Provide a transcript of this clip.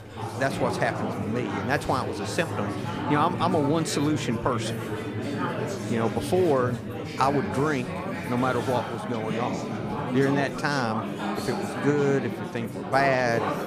That's what's happened with me, and that's why it was a symptom. You know, I'm, I'm a one solution person. You know, before I would drink no matter what was going on mm-hmm. during that time. If it was good, if things were bad, if